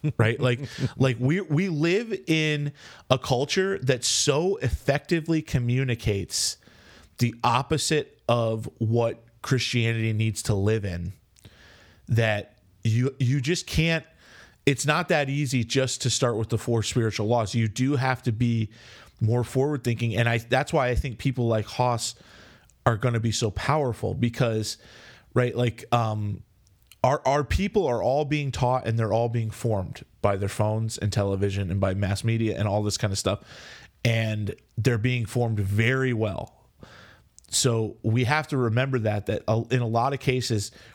right like like we we live in a culture that so effectively communicates the opposite of what Christianity needs to live in that you you just can't it's not that easy just to start with the four spiritual laws. You do have to be more forward thinking and I that's why I think people like Haas are going to be so powerful because right like um our our people are all being taught and they're all being formed by their phones and television and by mass media and all this kind of stuff and they're being formed very well. So we have to remember that that in a lot of cases